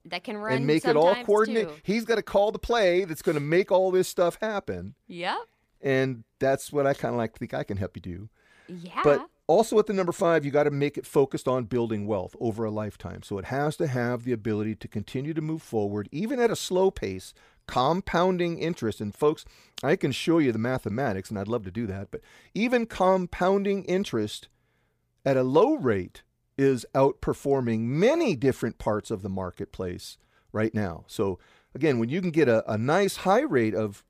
That can run and make it all coordinate. Too. He's got to call the play that's going to make all this stuff happen. Yep. And that's what I kind of like, think I can help you do. Yeah. But also, at the number five, you got to make it focused on building wealth over a lifetime. So it has to have the ability to continue to move forward, even at a slow pace, compounding interest. And folks, I can show you the mathematics, and I'd love to do that. But even compounding interest at a low rate is outperforming many different parts of the marketplace right now. So Again, when you can get a, a nice high rate of